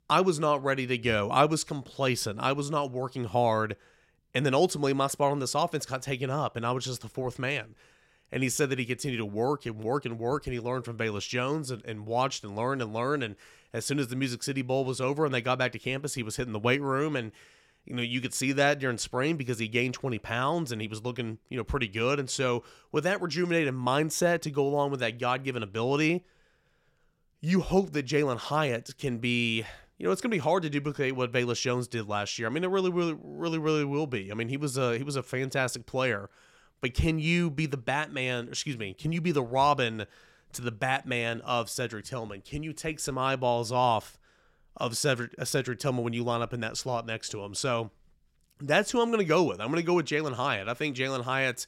I was not ready to go. I was complacent. I was not working hard. And then ultimately, my spot on this offense got taken up, and I was just the fourth man and he said that he continued to work and work and work and he learned from bayless jones and, and watched and learned and learned and as soon as the music city bowl was over and they got back to campus he was hitting the weight room and you know you could see that during spring because he gained 20 pounds and he was looking you know pretty good and so with that rejuvenated mindset to go along with that god-given ability you hope that jalen hyatt can be you know it's going to be hard to duplicate what bayless jones did last year i mean it really really really really will be i mean he was a he was a fantastic player but can you be the batman excuse me can you be the robin to the batman of cedric tillman can you take some eyeballs off of cedric, cedric tillman when you line up in that slot next to him so that's who i'm going to go with i'm going to go with jalen hyatt i think jalen hyatt